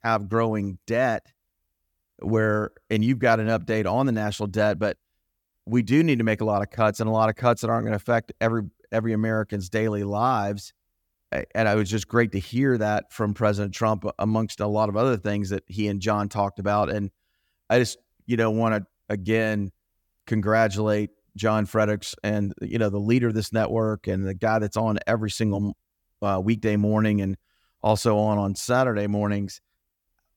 have growing debt where and you've got an update on the national debt but we do need to make a lot of cuts and a lot of cuts that aren't going to affect every every american's daily lives and i was just great to hear that from president trump amongst a lot of other things that he and john talked about and i just you know want to again congratulate john frederick's and you know the leader of this network and the guy that's on every single uh, weekday morning and also on on saturday mornings